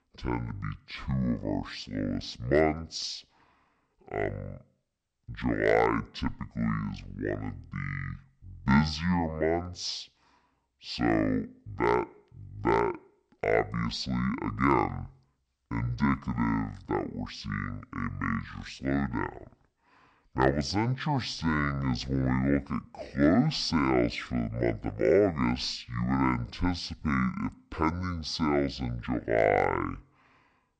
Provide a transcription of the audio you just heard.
tend to be two of our slowest months, um. July typically is one of the busier months. So, that that obviously, again, indicative that we're seeing a major slowdown. Now, what's interesting is when we look at closed sales for the month of August, you would anticipate if pending sales in July